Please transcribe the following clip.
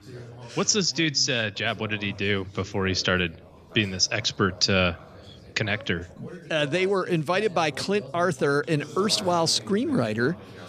What's this dude's uh, job? What did he do before he started being this expert? Uh connector uh, they were invited by clint arthur an erstwhile screenwriter